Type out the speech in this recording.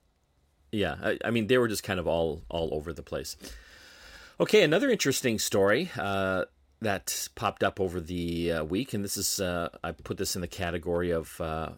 Yeah, I, I mean they were just kind of all all over the place. Okay, another interesting story uh, that popped up over the uh, week, and this is uh, I put this in the category of uh,